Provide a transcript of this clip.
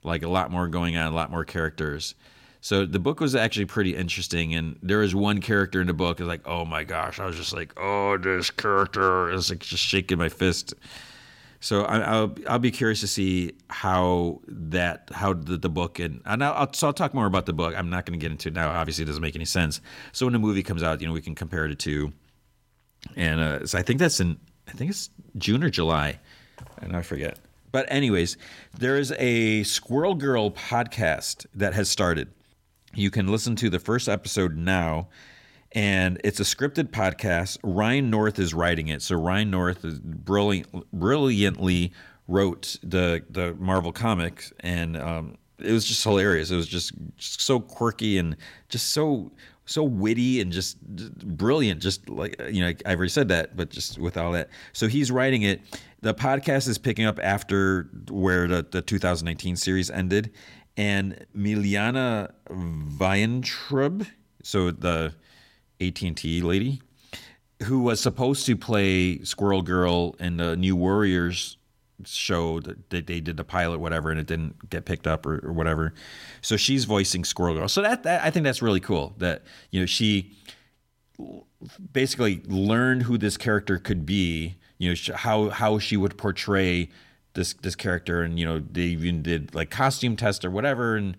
like a lot more going on a lot more characters so the book was actually pretty interesting and there is one character in the book is like oh my gosh i was just like oh this character is like just shaking my fist so I, i'll I'll be curious to see how that how the, the book and, and I'll, so I'll talk more about the book i'm not going to get into it now obviously it doesn't make any sense so when the movie comes out you know we can compare it to two. and uh, so i think that's in i think it's june or july and i forget but anyways, there is a Squirrel Girl podcast that has started. You can listen to the first episode now and it's a scripted podcast. Ryan North is writing it. So Ryan North brilliantly wrote the the Marvel comics and um it was just hilarious it was just, just so quirky and just so so witty and just brilliant just like you know i've already said that but just with all that so he's writing it the podcast is picking up after where the, the 2019 series ended and miliana weintraub so the at&t lady who was supposed to play squirrel girl in the new warriors Show that they did the pilot, whatever, and it didn't get picked up or, or whatever. So she's voicing Squirrel Girl. So that, that I think that's really cool. That you know she basically learned who this character could be. You know how how she would portray this this character, and you know they even did like costume tests or whatever. And